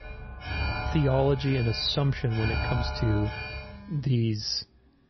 theology and assumption when it comes to these